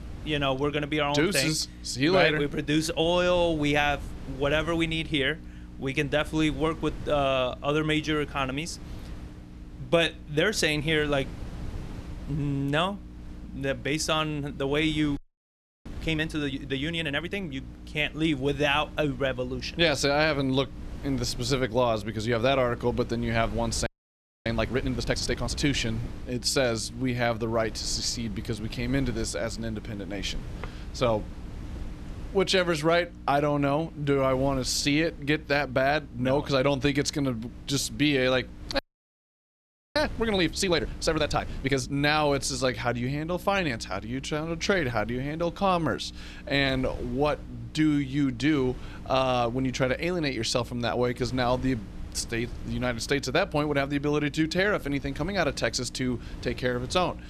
you know we're going to be our own things see right? like we produce oil we have whatever we need here we can definitely work with uh, other major economies but they're saying here like no that based on the way you came into the the union and everything you can't leave without a revolution. Yeah, so I haven't looked in the specific laws because you have that article, but then you have one saying like written into this Texas state constitution, it says we have the right to succeed because we came into this as an independent nation. So, whichever's right, I don't know. Do I want to see it get that bad? No, because no. I don't think it's going to just be a like Eh, we're gonna leave. See you later. Sever that tie because now it's just like, how do you handle finance? How do you handle trade? How do you handle commerce? And what do you do uh, when you try to alienate yourself from that way? Because now the state, the United States, at that point would have the ability to tariff anything coming out of Texas to take care of its own. Yeah.